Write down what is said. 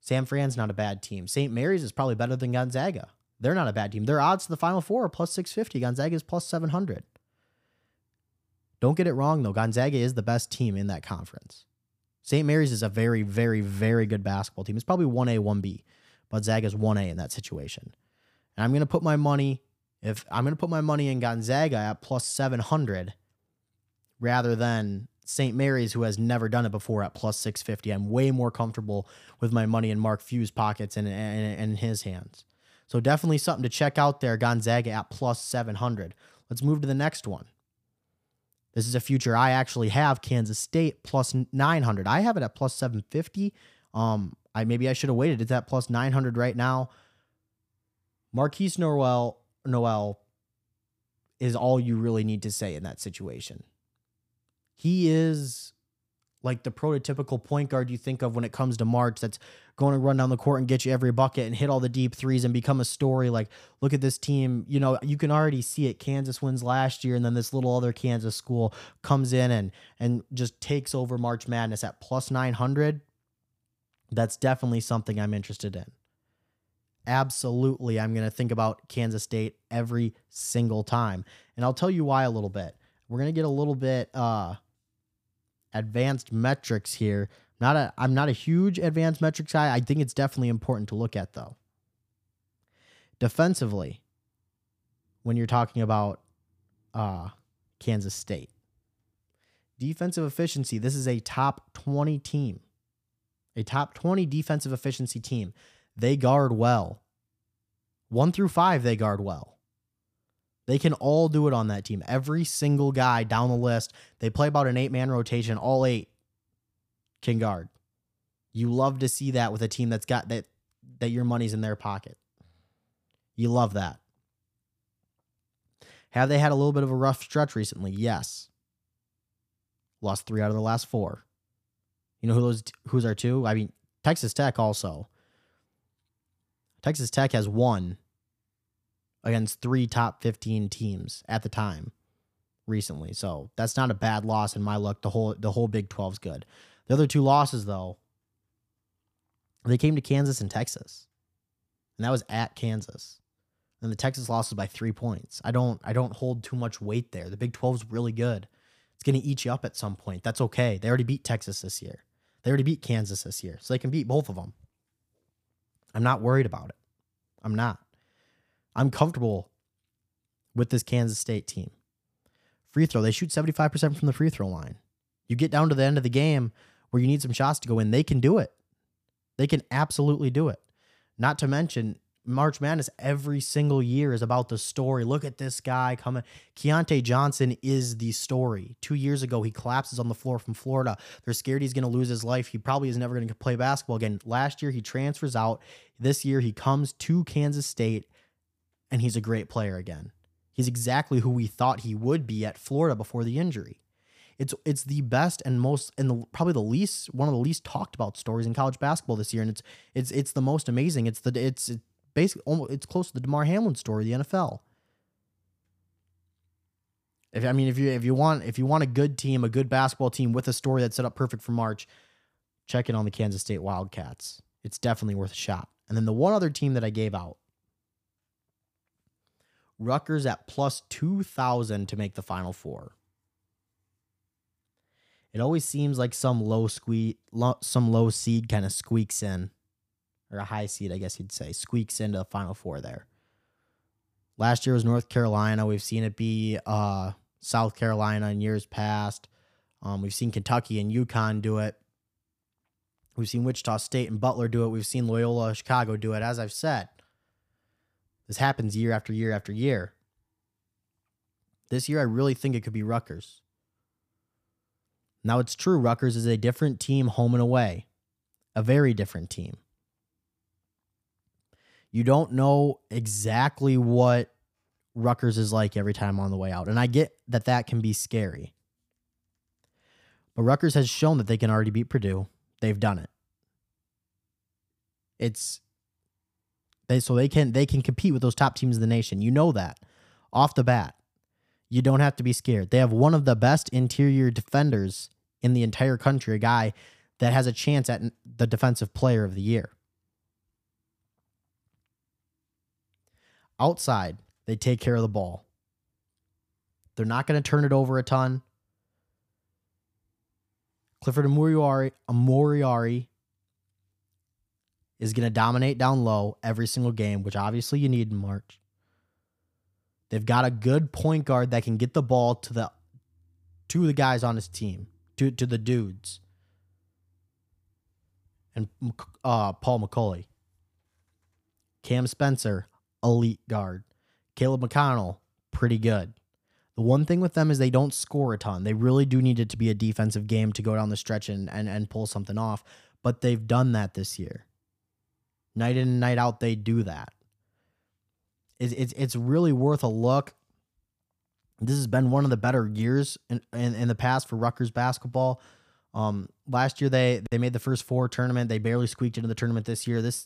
San Fran's not a bad team. St. Mary's is probably better than Gonzaga. They're not a bad team. Their odds to the Final Four are plus six fifty. Gonzaga is plus seven hundred. Don't get it wrong, though. Gonzaga is the best team in that conference. St. Mary's is a very, very, very good basketball team. It's probably one A, one B, but Zag is one A in that situation. And I'm gonna put my money. If I'm gonna put my money in Gonzaga at plus seven hundred, rather than St. Mary's, who has never done it before at plus six fifty, I'm way more comfortable with my money in Mark Few's pockets and in his hands. So definitely something to check out there, Gonzaga at plus seven hundred. Let's move to the next one. This is a future I actually have Kansas State plus nine hundred. I have it at plus seven fifty. Um, I maybe I should have waited. It's at plus nine hundred right now. Marquise Noel, Noel is all you really need to say in that situation. He is like the prototypical point guard you think of when it comes to March that's going to run down the court and get you every bucket and hit all the deep threes and become a story like look at this team, you know, you can already see it Kansas wins last year and then this little other Kansas school comes in and and just takes over March madness at plus 900 that's definitely something I'm interested in. Absolutely, I'm going to think about Kansas State every single time and I'll tell you why a little bit. We're going to get a little bit uh Advanced metrics here. Not a, I'm not a huge advanced metrics guy. I think it's definitely important to look at, though. Defensively, when you're talking about uh, Kansas State, defensive efficiency, this is a top 20 team, a top 20 defensive efficiency team. They guard well. One through five, they guard well. They can all do it on that team. Every single guy down the list, they play about an eight man rotation, all eight can guard. You love to see that with a team that's got that, that your money's in their pocket. You love that. Have they had a little bit of a rough stretch recently? Yes. Lost three out of the last four. You know who those, who's our two? I mean, Texas Tech also. Texas Tech has won against three top fifteen teams at the time recently. So that's not a bad loss in my look. The whole the whole Big Twelve's good. The other two losses though, they came to Kansas and Texas. And that was at Kansas. And the Texas loss by three points. I don't I don't hold too much weight there. The Big twelves really good. It's gonna eat you up at some point. That's okay. They already beat Texas this year. They already beat Kansas this year. So they can beat both of them. I'm not worried about it. I'm not I'm comfortable with this Kansas State team. Free throw, they shoot 75% from the free throw line. You get down to the end of the game where you need some shots to go in. They can do it. They can absolutely do it. Not to mention, March Madness, every single year, is about the story. Look at this guy coming. Keontae Johnson is the story. Two years ago, he collapses on the floor from Florida. They're scared he's going to lose his life. He probably is never going to play basketball again. Last year, he transfers out. This year, he comes to Kansas State. And he's a great player again. He's exactly who we thought he would be at Florida before the injury. It's it's the best and most and the, probably the least one of the least talked about stories in college basketball this year. And it's it's it's the most amazing. It's the it's it basically almost it's close to the Demar Hamlin story, of the NFL. If I mean if you if you want if you want a good team, a good basketball team with a story that's set up perfect for March, check in on the Kansas State Wildcats. It's definitely worth a shot. And then the one other team that I gave out. Rutgers at plus two thousand to make the final four. It always seems like some low squeak, lo- some low seed kind of squeaks in, or a high seed, I guess you'd say, squeaks into the final four. There. Last year was North Carolina. We've seen it be uh, South Carolina in years past. Um, we've seen Kentucky and Yukon do it. We've seen Wichita State and Butler do it. We've seen Loyola Chicago do it. As I've said. This happens year after year after year. This year, I really think it could be Rutgers. Now, it's true, Rutgers is a different team home and away, a very different team. You don't know exactly what Rutgers is like every time on the way out. And I get that that can be scary. But Rutgers has shown that they can already beat Purdue. They've done it. It's they, so they can they can compete with those top teams in the nation you know that off the bat you don't have to be scared they have one of the best interior defenders in the entire country a guy that has a chance at the defensive player of the year outside they take care of the ball they're not going to turn it over a ton Clifford Amoriwari, Amoriari Amoriari is going to dominate down low every single game which obviously you need in March. They've got a good point guard that can get the ball to the to the guys on his team, to, to the dudes. And uh, Paul McCauley. Cam Spencer, elite guard, Caleb McConnell, pretty good. The one thing with them is they don't score a ton. They really do need it to be a defensive game to go down the stretch and and, and pull something off, but they've done that this year. Night in and night out, they do that. It's, it's it's really worth a look. This has been one of the better years in, in, in the past for Rutgers basketball. Um, last year they they made the first four tournament. They barely squeaked into the tournament this year. This